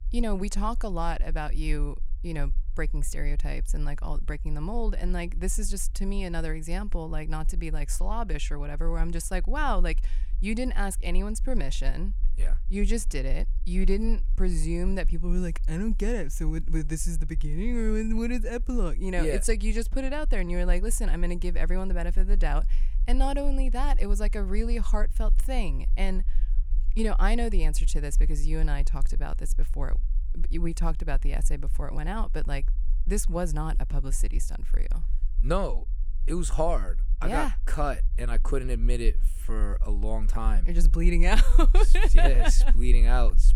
you know we talk a lot about you you know Breaking stereotypes and like all breaking the mold. And like, this is just to me another example, like, not to be like slobbish or whatever, where I'm just like, wow, like, you didn't ask anyone's permission. Yeah. You just did it. You didn't presume that people were like, I don't get it. So, what, what, this is the beginning or what is epilogue? You know, yeah. it's like you just put it out there and you were like, listen, I'm going to give everyone the benefit of the doubt. And not only that, it was like a really heartfelt thing. And, you know, I know the answer to this because you and I talked about this before. We talked about the essay before it went out, but like this was not a publicity stunt for you. No, it was hard. Yeah. I got cut and I couldn't admit it for a long time. You're just bleeding out. yes, bleeding out.